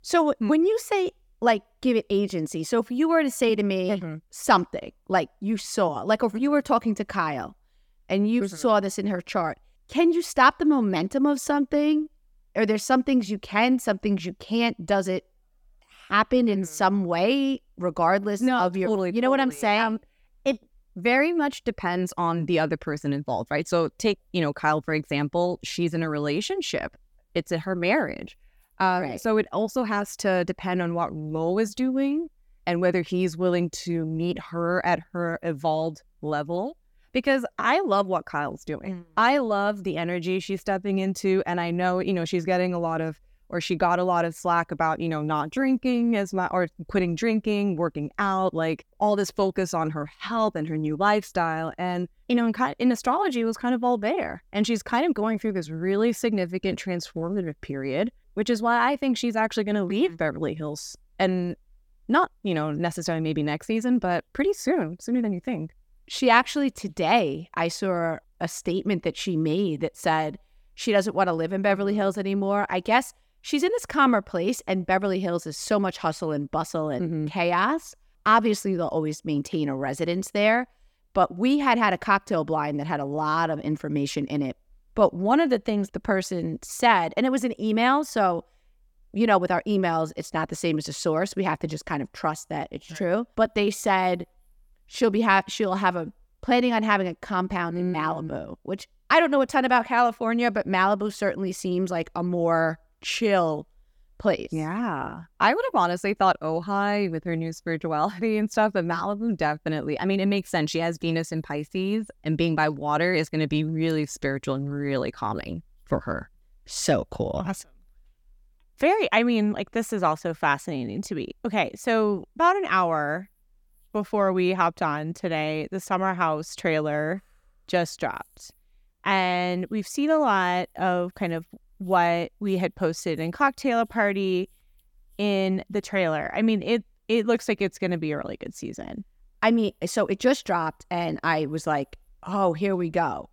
So mm-hmm. when you say like give it agency, so if you were to say to me mm-hmm. something, like you saw, like if you were talking to Kyle and you mm-hmm. saw this in her chart, can you stop the momentum of something? Are there some things you can, some things you can't? Does it happen mm-hmm. in some way? Regardless no, of your, totally, you know totally. what I'm saying? Yeah. Um, it very much depends on the other person involved, right? So, take, you know, Kyle, for example, she's in a relationship, it's in her marriage. Um, right. So, it also has to depend on what Lo is doing and whether he's willing to meet her at her evolved level. Because I love what Kyle's doing, mm-hmm. I love the energy she's stepping into. And I know, you know, she's getting a lot of. Or she got a lot of slack about you know not drinking as my or quitting drinking, working out, like all this focus on her health and her new lifestyle, and you know in in astrology it was kind of all there. And she's kind of going through this really significant transformative period, which is why I think she's actually going to leave Beverly Hills, and not you know necessarily maybe next season, but pretty soon, sooner than you think. She actually today I saw a statement that she made that said she doesn't want to live in Beverly Hills anymore. I guess. She's in this calmer place and Beverly Hills is so much hustle and bustle and mm-hmm. chaos. Obviously they'll always maintain a residence there, but we had had a cocktail blind that had a lot of information in it. But one of the things the person said and it was an email, so you know with our emails it's not the same as a source. We have to just kind of trust that it's true. But they said she'll be ha- she'll have a planning on having a compound in Malibu, which I don't know a ton about California, but Malibu certainly seems like a more chill place yeah i would have honestly thought oh with her new spirituality and stuff but malibu definitely i mean it makes sense she has venus and pisces and being by water is going to be really spiritual and really calming for her so cool awesome very i mean like this is also fascinating to me okay so about an hour before we hopped on today the summer house trailer just dropped and we've seen a lot of kind of what we had posted in Cocktail Party in the trailer. I mean, it it looks like it's gonna be a really good season. I mean so it just dropped and I was like, oh, here we go.